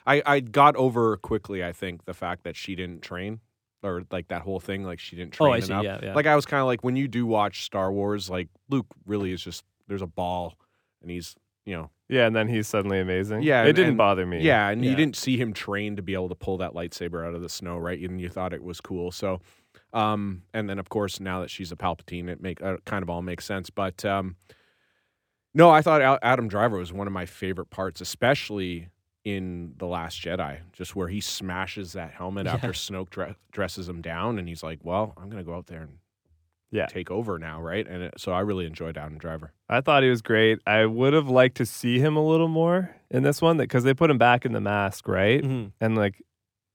I, I got over quickly, I think, the fact that she didn't train or like that whole thing. Like, she didn't train oh, I enough. See, yeah, yeah. Like, I was kind of like, when you do watch Star Wars, like, Luke really is just there's a ball and he's, you know. Yeah, and then he's suddenly amazing. Yeah, it and, didn't and, bother me. Yeah, and yeah. you didn't see him train to be able to pull that lightsaber out of the snow, right? And you thought it was cool. So. Um and then of course now that she's a Palpatine it make uh, kind of all makes sense but um no I thought Adam Driver was one of my favorite parts especially in the Last Jedi just where he smashes that helmet yeah. after Snoke dre- dresses him down and he's like well I'm gonna go out there and yeah take over now right and it, so I really enjoyed Adam Driver I thought he was great I would have liked to see him a little more in this one that because they put him back in the mask right mm-hmm. and like.